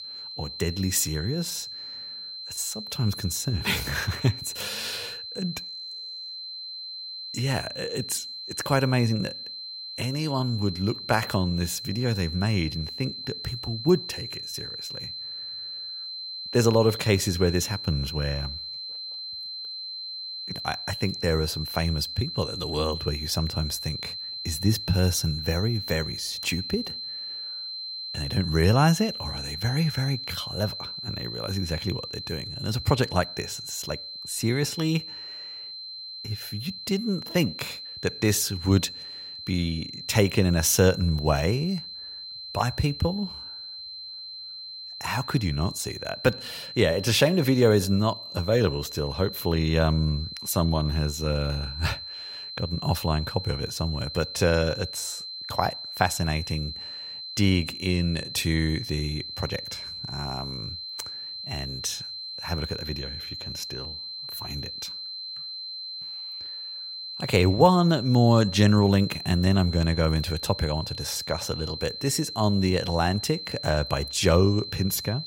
or deadly serious. It's sometimes concerning, it's, and yeah, it's it's quite amazing that anyone would look back on this video they've made and think that people would take it seriously. There's a lot of cases where this happens, where you know, I, I think there are some famous people in the world where you sometimes think, "Is this person very, very stupid?" And they don't realize it, or are they very, very clever and they realize exactly what they're doing? And there's a project like this. It's like, seriously, if you didn't think that this would be taken in a certain way by people, how could you not see that? But yeah, it's a shame the video is not available still. Hopefully, um, someone has uh, got an offline copy of it somewhere. But uh, it's quite fascinating dig into the project um, and have a look at the video if you can still find it okay one more general link and then i'm going to go into a topic i want to discuss a little bit this is on the atlantic uh, by joe pinsker